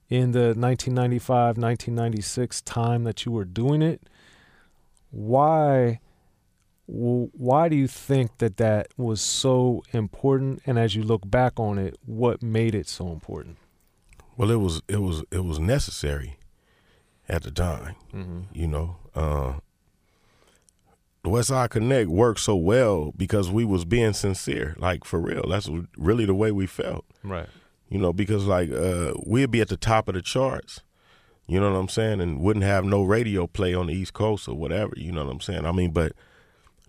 in the 1995, 1996 time that you were doing it, why? Why do you think that that was so important? And as you look back on it, what made it so important? Well, it was it was it was necessary at the time, mm-hmm. you know. The uh, Westside Connect worked so well because we was being sincere, like for real. That's really the way we felt, right? You know, because like uh, we'd be at the top of the charts, you know what I'm saying, and wouldn't have no radio play on the East Coast or whatever. You know what I'm saying. I mean, but